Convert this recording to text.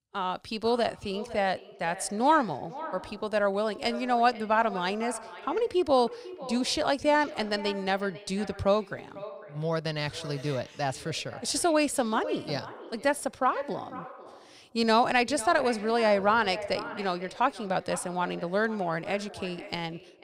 uh, people that think that that's normal or people that are willing. And you know what? The bottom line is how many people do shit like that and then they never do the program? more than actually do it that's for sure it's just a waste of money yeah like that's the problem you know and i just thought it was really ironic that you know you're talking about this and wanting to learn more and educate and